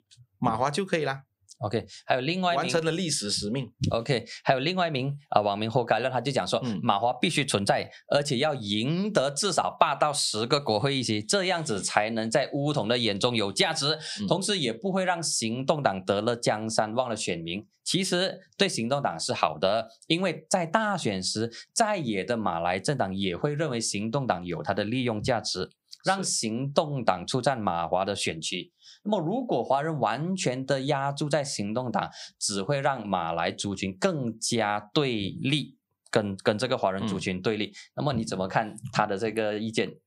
，马华就可以啦。OK，还有另外一名完成了历史使命。OK，还有另外一名啊网民“活该”，那他就讲说、嗯，马华必须存在，而且要赢得至少八到十个国会议席，这样子才能在乌统的眼中有价值、嗯，同时也不会让行动党得了江山忘了选民。其实对行动党是好的，因为在大选时，再野的马来政党也会认为行动党有它的利用价值，让行动党出战马华的选区。那么，如果华人完全的压住在行动党，只会让马来族群更加对立，跟跟这个华人族群对立、嗯。那么你怎么看他的这个意见